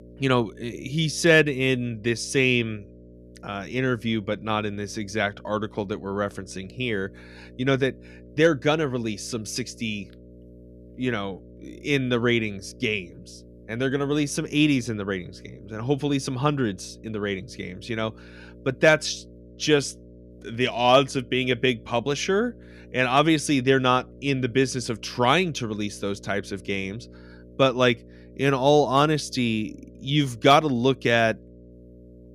you know he said in this same uh, interview but not in this exact article that we're referencing here you know that they're gonna release some 60 you know in the ratings games and they're gonna release some 80s in the ratings games and hopefully some hundreds in the ratings games you know but that's just the odds of being a big publisher and obviously they're not in the business of trying to release those types of games but like in all honesty, you've got to look at